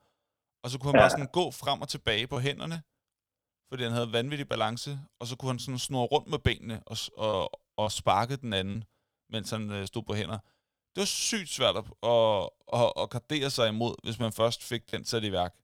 Og så kunne han ja. bare sådan gå frem og tilbage på hænderne, fordi han havde vanvittig balance. Og så kunne han sådan snurre rundt med benene og, og, og sparke den anden, mens han stod på hænder. Det var sygt svært at, at, at, at kardere sig imod, hvis man først fik den sat i værk.